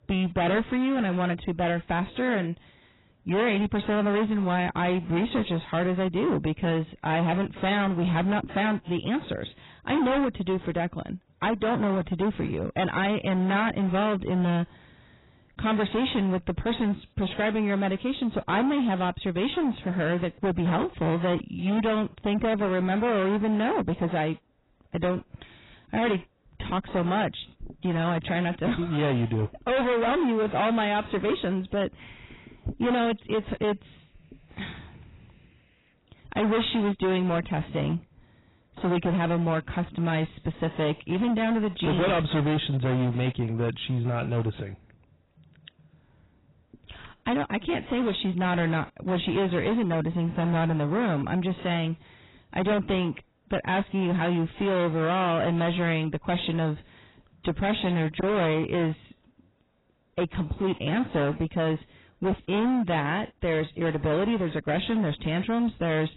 be better for you and I want it to be better faster. And you're 80% of the reason why I research as hard as I do because I haven't found, we have not found the answers. I know what to do for Declan. I don't know what to do for you, and I am not involved in the conversation with the person prescribing your medication so I may have observations for her that would be helpful that you don't think of or remember or even know because I I don't I already talk so much you know I try not to Yeah, you do. overwhelm you with all my observations but you know it's it's it's I wish she was doing more testing so we could have a more customized specific even down to the gene So what observations are you making that she's not noticing? i don't i can't say what she's not or not what she is or isn't noticing because i'm not in the room i'm just saying i don't think that asking you how you feel overall and measuring the question of depression or joy is a complete answer because within that there's irritability there's aggression there's tantrums there's